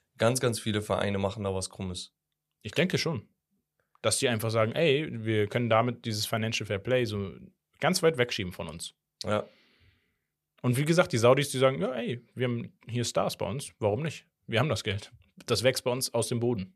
ganz, ganz viele Vereine machen da was Krummes. Ich denke schon, dass die einfach sagen, ey, wir können damit dieses Financial Fair Play so ganz weit wegschieben von uns. Ja. Und wie gesagt, die Saudis, die sagen, ja, ey, wir haben hier Stars bei uns, warum nicht? Wir haben das Geld. Das wächst bei uns aus dem Boden.